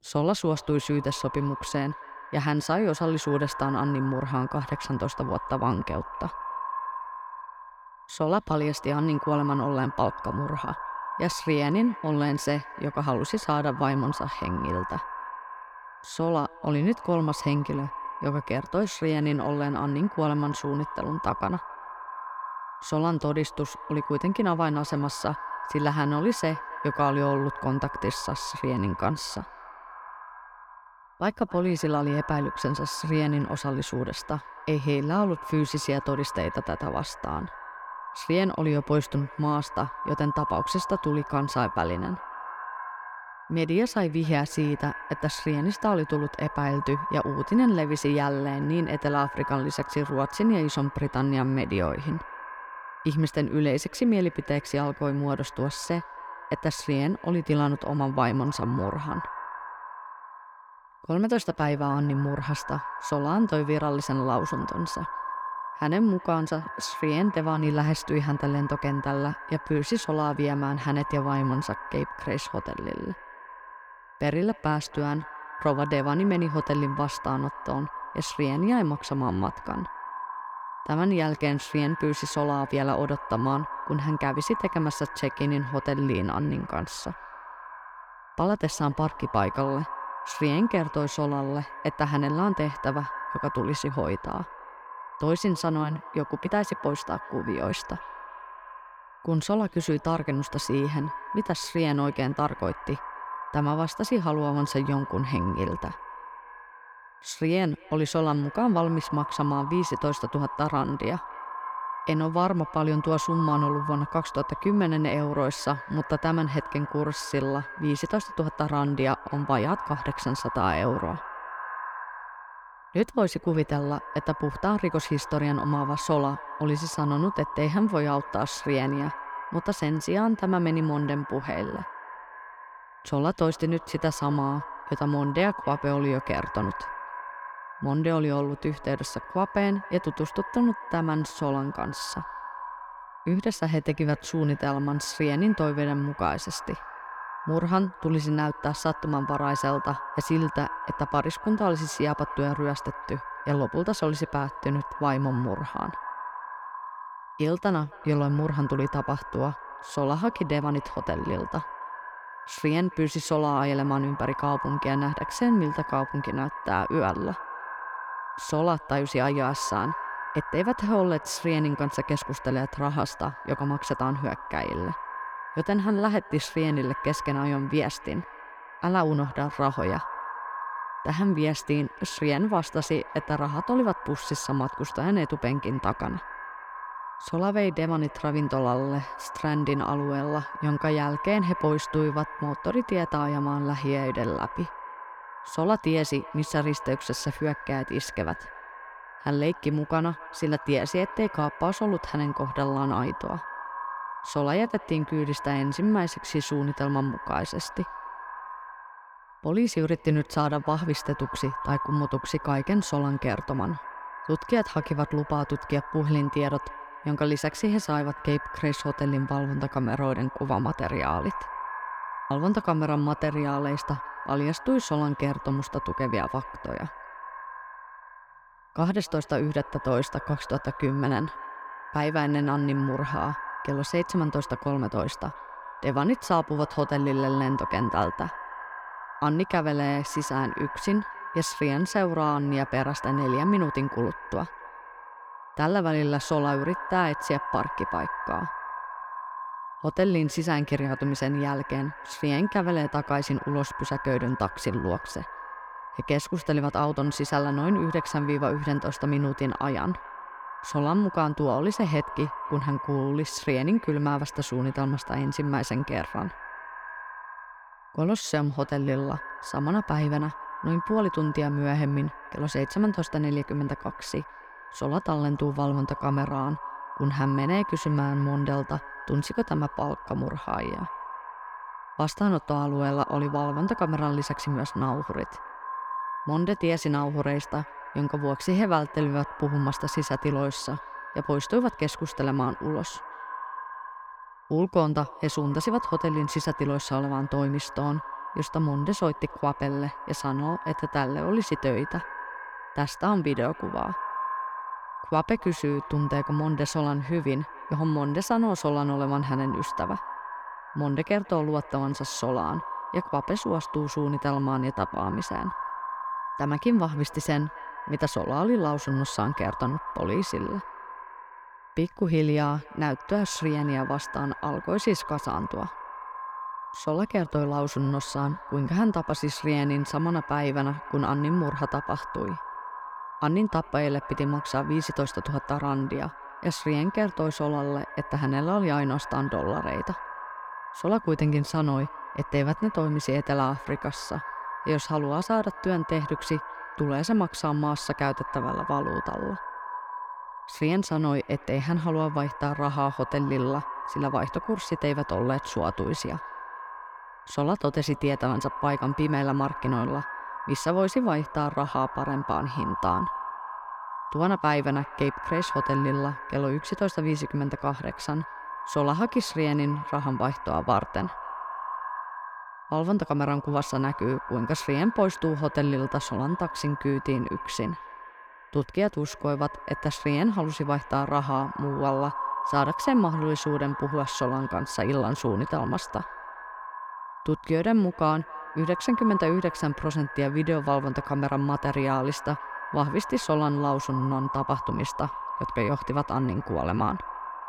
Sola suostui syytesopimukseen ja hän sai osallisuudestaan Annin murhaan 18 vuotta vankeutta. Sola paljasti Annin kuoleman olleen palkkamurhaa ja Srienin olleen se, joka halusi saada vaimonsa hengiltä. Sola oli nyt kolmas henkilö, joka kertoi Srienin olleen Annin kuoleman suunnittelun takana. Solan todistus oli kuitenkin avainasemassa, sillä hän oli se, joka oli ollut kontaktissa Srienin kanssa. Vaikka poliisilla oli epäilyksensä Srienin osallisuudesta, ei heillä ollut fyysisiä todisteita tätä vastaan. Srien oli jo poistunut maasta, joten tapauksesta tuli kansainvälinen. Media sai viheä siitä, että Srienistä oli tullut epäilty ja uutinen levisi jälleen niin Etelä-Afrikan lisäksi Ruotsin ja Ison-Britannian medioihin. Ihmisten yleiseksi mielipiteeksi alkoi muodostua se, että Srien oli tilannut oman vaimonsa murhan. 13 päivää Annin murhasta Sola antoi virallisen lausuntonsa. Hänen mukaansa Srien Devani lähestyi häntä lentokentällä ja pyysi Solaa viemään hänet ja vaimonsa Cape Grace Hotellille. Perillä päästyään Rova Devani meni hotellin vastaanottoon ja Srien jäi maksamaan matkan. Tämän jälkeen Srien pyysi Solaa vielä odottamaan, kun hän kävisi tekemässä check hotelliin Annin kanssa. Palatessaan parkkipaikalle Srien kertoi Solalle, että hänellä on tehtävä, joka tulisi hoitaa. Toisin sanoen, joku pitäisi poistaa kuvioista. Kun Sola kysyi tarkennusta siihen, mitä Srien oikein tarkoitti, tämä vastasi haluavansa jonkun hengiltä. Srien oli Solan mukaan valmis maksamaan 15 000 randia. En ole varma paljon tuo summa on ollut vuonna 2010 euroissa, mutta tämän hetken kurssilla 15 000 randia on vajaat 800 euroa. Nyt voisi kuvitella, että puhtaan rikoshistorian omaava sola olisi sanonut, ettei hän voi auttaa Srieniä, mutta sen sijaan tämä meni Monden puheille. Sola toisti nyt sitä samaa, jota Monde ja Kuape oli jo kertonut. Monde oli ollut yhteydessä Kuapeen ja tutustuttanut tämän solan kanssa. Yhdessä he tekivät suunnitelman Srienin toiveiden mukaisesti. Murhan tulisi näyttää sattumanvaraiselta ja siltä, että pariskunta olisi siapattu ja ryöstetty ja lopulta se olisi päättynyt vaimon murhaan. Iltana, jolloin murhan tuli tapahtua, Sola haki Devanit hotellilta. Srien pyysi Solaa ajelemaan ympäri kaupunkia nähdäkseen, miltä kaupunki näyttää yöllä. Sola tajusi ajoessaan, etteivät he olleet Srienin kanssa keskustelleet rahasta, joka maksetaan hyökkäjille. Joten hän lähetti Srienille keskenajon viestin, älä unohda rahoja. Tähän viestiin Srien vastasi, että rahat olivat pussissa matkustajan etupenkin takana. Sola vei demonit ravintolalle Strandin alueella, jonka jälkeen he poistuivat moottoritietä ajamaan lähiöiden läpi. Sola tiesi, missä risteyksessä hyökkäät iskevät. Hän leikki mukana, sillä tiesi, ettei kaappaus ollut hänen kohdallaan aitoa. Sola jätettiin kyydistä ensimmäiseksi suunnitelman mukaisesti. Poliisi yritti nyt saada vahvistetuksi tai kummutuksi kaiken solan kertoman. Tutkijat hakivat lupaa tutkia puhelintiedot, jonka lisäksi he saivat Cape Grace Hotellin valvontakameroiden kuvamateriaalit. Valvontakameran materiaaleista paljastui solan kertomusta tukevia faktoja. 12.11.2010, päivä ennen Annin murhaa, kello 17.13, Devanit saapuvat hotellille lentokentältä. Anni kävelee sisään yksin ja Srian seuraa Annia perästä neljän minuutin kuluttua. Tällä välillä Sola yrittää etsiä parkkipaikkaa, Hotellin sisäänkirjautumisen jälkeen Sven kävelee takaisin ulos pysäköidyn taksin luokse. He keskustelivat auton sisällä noin 9-11 minuutin ajan. Solan mukaan tuo oli se hetki, kun hän kuuli Srienin kylmäävästä suunnitelmasta ensimmäisen kerran. Colosseum-hotellilla samana päivänä, noin puoli tuntia myöhemmin, kello 17.42, Sola tallentuu valvontakameraan, kun hän menee kysymään Mondelta, tunsiko tämä palkkamurhaajia. Vastaanottoalueella oli valvontakameran lisäksi myös nauhurit. Monde tiesi nauhureista, jonka vuoksi he välttelyivät puhumasta sisätiloissa ja poistuivat keskustelemaan ulos. Ulkoonta he suuntasivat hotellin sisätiloissa olevaan toimistoon, josta Monde soitti kuapelle ja sanoi, että tälle olisi töitä. Tästä on videokuvaa. Kvape kysyy, tunteeko Monde Solan hyvin johon Monde sanoo solan olevan hänen ystävä. Monde kertoo luottavansa solaan ja Kvape suostuu suunnitelmaan ja tapaamiseen. Tämäkin vahvisti sen, mitä sola oli lausunnossaan kertonut poliisille. Pikkuhiljaa näyttöä Srieniä vastaan alkoi siis kasaantua. Sola kertoi lausunnossaan, kuinka hän tapasi Srienin samana päivänä, kun Annin murha tapahtui. Annin tappajille piti maksaa 15 000 randia, Esrien kertoi Solalle, että hänellä oli ainoastaan dollareita. Sola kuitenkin sanoi, etteivät ne toimisi Etelä-Afrikassa, ja jos haluaa saada työn tehdyksi, tulee se maksaa maassa käytettävällä valuutalla. Srien sanoi, ettei hän halua vaihtaa rahaa hotellilla, sillä vaihtokurssit eivät olleet suotuisia. Sola totesi tietävänsä paikan pimeillä markkinoilla, missä voisi vaihtaa rahaa parempaan hintaan tuona päivänä Cape Grace Hotellilla kello 11.58 Sola srienin rahan vaihtoa varten. Valvontakameran kuvassa näkyy, kuinka Srien poistuu hotellilta Solan taksin kyytiin yksin. Tutkijat uskoivat, että Srien halusi vaihtaa rahaa muualla saadakseen mahdollisuuden puhua Solan kanssa illan suunnitelmasta. Tutkijoiden mukaan 99 prosenttia videovalvontakameran materiaalista vahvisti Solan lausunnon tapahtumista, jotka johtivat Annin kuolemaan.